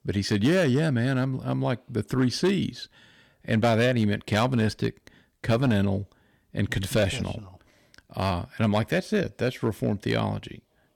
but he said, "Yeah, yeah, man, I'm I'm like the 3 C's." And by that he meant Calvinistic, covenantal, and confessional. Uh, and I'm like, "That's it. That's reformed theology."